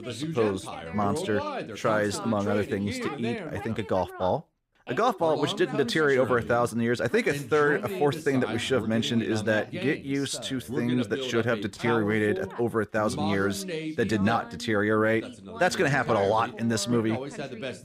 supposed monster, tries among other things to eat i think a golf ball a golf ball which didn't deteriorate over a thousand years i think a third a fourth thing that we should have mentioned is that get used to things that should have deteriorated over a thousand years that did not deteriorate that's going to happen a lot in this